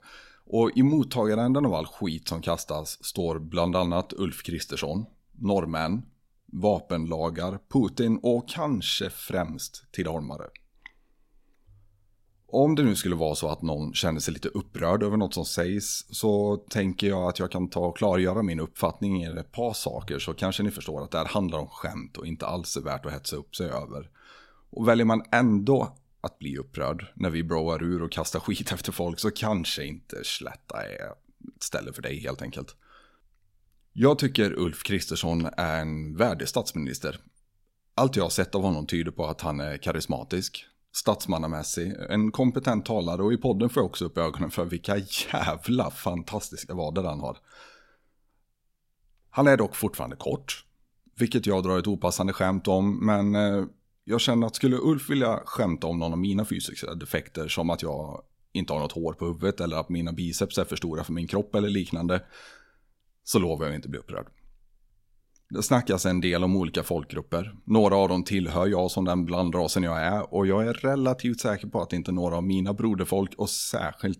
Och i mottagaren av all skit som kastas står bland annat Ulf Kristersson, norrmän, vapenlagar, Putin och kanske främst tillholmare. Om det nu skulle vara så att någon känner sig lite upprörd över något som sägs så tänker jag att jag kan ta och klargöra min uppfattning i ett par saker så kanske ni förstår att det här handlar om skämt och inte alls är värt att hetsa upp sig över. Och väljer man ändå att bli upprörd när vi bråkar ur och kastar skit efter folk så kanske inte slätta är ett ställe för dig helt enkelt. Jag tycker Ulf Kristersson är en värdig statsminister. Allt jag har sett av honom tyder på att han är karismatisk, statsmannamässig, en kompetent talare och i podden får jag också upp ögonen för vilka jävla fantastiska vader han har. Han är dock fortfarande kort, vilket jag drar ett opassande skämt om, men jag känner att skulle Ulf vilja skämta om någon av mina fysiska defekter som att jag inte har något hår på huvudet eller att mina biceps är för stora för min kropp eller liknande. Så lovar jag att inte bli upprörd. Det snackas en del om olika folkgrupper. Några av dem tillhör jag som den blandrasen jag är och jag är relativt säker på att inte några av mina broderfolk och